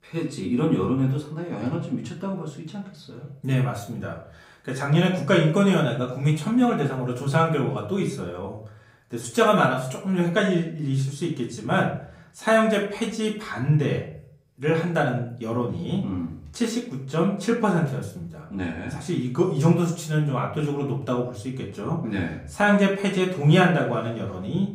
폐지 이런 여론에도 상당히 영향을 좀 미쳤다고 볼수 있지 않겠어요? 네, 맞습니다. 그러니까 작년에 국가인권위원회가 국민 1,000명을 대상으로 조사한 결과가 또 있어요. 근데 숫자가 많아서 조금 좀 헷갈리실 수 있겠지만 사형제 폐지 반대를 한다는 여론이 음. 79.7%였습니다. 네. 사실 이거, 이 정도 수치는 좀 압도적으로 높다고 볼수 있겠죠. 네. 사형제 폐지에 동의한다고 하는 여론이